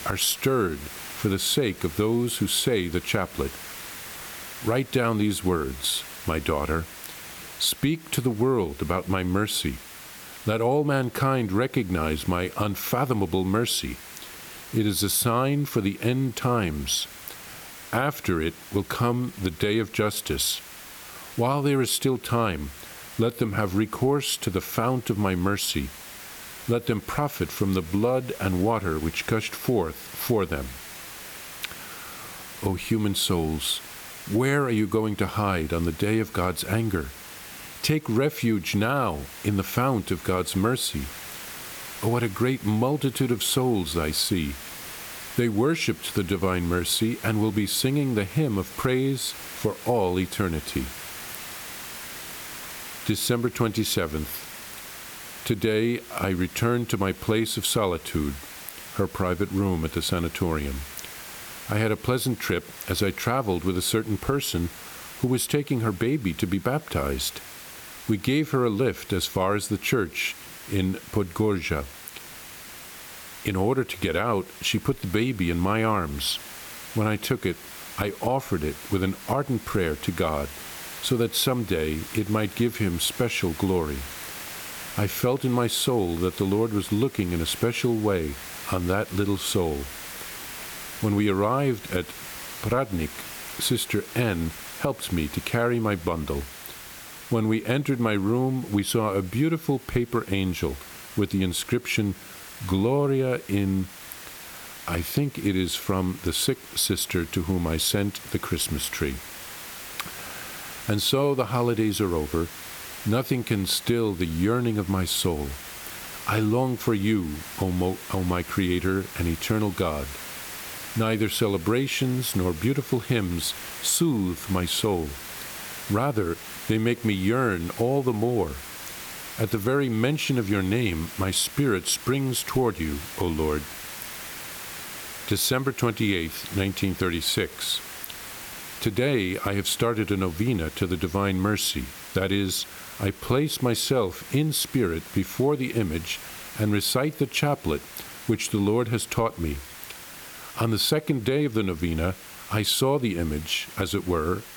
are stirred for the sake of those who say the chaplet. Write down these words, my daughter. Speak to the world about my mercy. Let all mankind recognize my unfathomable mercy. It is a sign for the end times. After it will come the day of justice. While there is still time, let them have recourse to the fount of my mercy. Let them profit from the blood and water which gushed forth for them. O human souls, where are you going to hide on the day of God's anger? Take refuge now in the fount of God's mercy. O what a great multitude of souls I see! They worshipped the divine mercy and will be singing the hymn of praise for all eternity. December 27th. Today I returned to my place of solitude, her private room at the sanatorium. I had a pleasant trip, as I traveled with a certain person who was taking her baby to be baptized. We gave her a lift as far as the church in Podgorja. In order to get out, she put the baby in my arms. When I took it, I offered it with an ardent prayer to God. So that some day it might give him special glory. I felt in my soul that the Lord was looking in a special way on that little soul. When we arrived at Pradnik, Sister N helped me to carry my bundle. When we entered my room, we saw a beautiful paper angel with the inscription Gloria in. I think it is from the sick sister to whom I sent the Christmas tree and so the holidays are over nothing can still the yearning of my soul i long for you o, Mo- o my creator and eternal god neither celebrations nor beautiful hymns soothe my soul rather they make me yearn all the more at the very mention of your name my spirit springs toward you o lord. december twenty eighth nineteen thirty six. Today, I have started a novena to the Divine Mercy, that is, I place myself in spirit before the image and recite the chaplet which the Lord has taught me. On the second day of the novena, I saw the image, as it were,